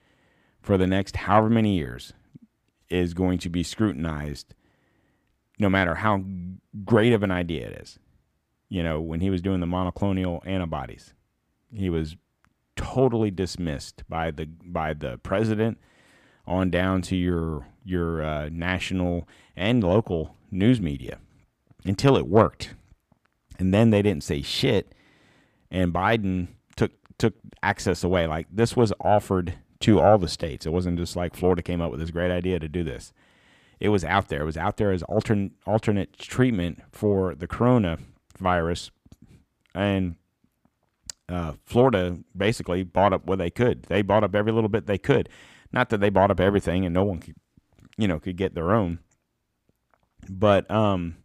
for the next however many years is going to be scrutinized, no matter how great of an idea it is. You know, when he was doing the monoclonal antibodies, he was totally dismissed by the, by the president on down to your, your uh, national and local news media until it worked. And then they didn't say shit and Biden took took access away like this was offered to all the states it wasn't just like florida came up with this great idea to do this it was out there it was out there as altern alternate treatment for the corona virus and uh florida basically bought up what they could they bought up every little bit they could not that they bought up everything and no one could, you know could get their own but um